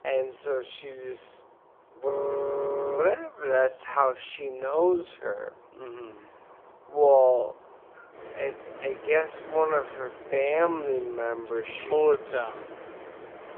and so she just whatever. That's how she knows her. Mm-hmm. Well, I, I guess one of her family members slow it down.